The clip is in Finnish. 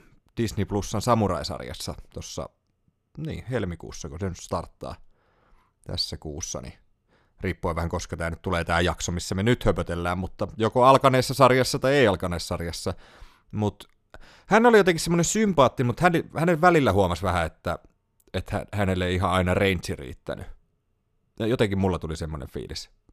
Disney Plusan samuraisarjassa tuossa niin, helmikuussa, kun se starttaa tässä kuussa, niin riippuen vähän koska tämä nyt tulee tämä jakso, missä me nyt höpötellään, mutta joko alkaneessa sarjassa tai ei alkaneessa sarjassa. Mut hän oli jotenkin semmoinen sympaatti, mutta hänen välillä huomasi vähän, että, että hänelle ei ihan aina range riittänyt. Ja jotenkin mulla tuli semmoinen fiilis.